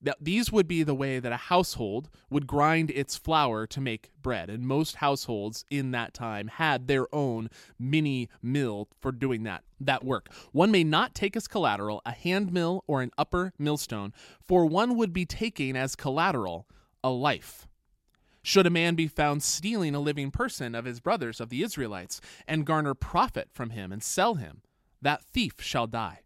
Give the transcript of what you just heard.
these would be the way that a household would grind its flour to make bread and most households in that time had their own mini mill for doing that, that work. one may not take as collateral a hand mill or an upper millstone for one would be taking as collateral a life should a man be found stealing a living person of his brothers of the israelites and garner profit from him and sell him that thief shall die